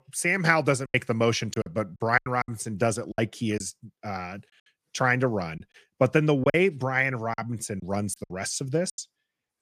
sam howell doesn't make the motion to it but brian robinson does it like he is uh trying to run but then the way Brian Robinson runs the rest of this,